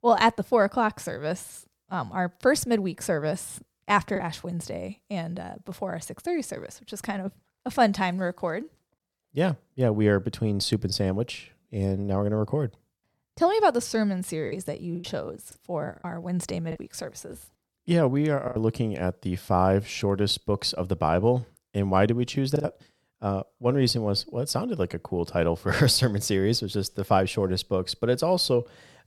well, at the four o'clock service, um, our first midweek service after Ash Wednesday and uh, before our 630 service, which is kind of a fun time to record. Yeah, yeah, we are between soup and sandwich, and now we're going to record. Tell me about the sermon series that you chose for our Wednesday midweek services. Yeah, we are looking at the five shortest books of the Bible. And why did we choose that? Uh, one reason was well, it sounded like a cool title for a sermon series, which is the five shortest books. But it's also